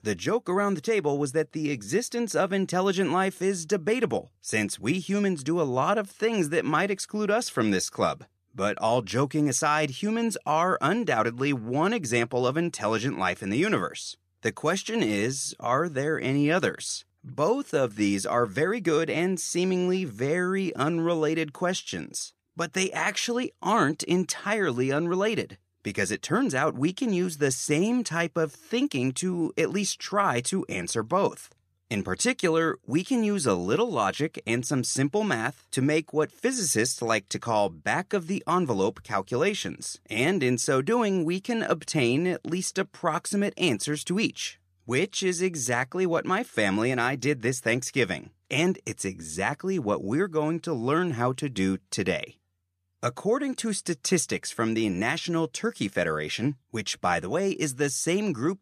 The joke around the table was that the existence of intelligent life is debatable, since we humans do a lot of things that might exclude us from this club. But all joking aside, humans are undoubtedly one example of intelligent life in the universe. The question is are there any others? Both of these are very good and seemingly very unrelated questions. But they actually aren't entirely unrelated. Because it turns out we can use the same type of thinking to at least try to answer both. In particular, we can use a little logic and some simple math to make what physicists like to call back of the envelope calculations. And in so doing, we can obtain at least approximate answers to each. Which is exactly what my family and I did this Thanksgiving. And it's exactly what we're going to learn how to do today. According to statistics from the National Turkey Federation, which, by the way, is the same group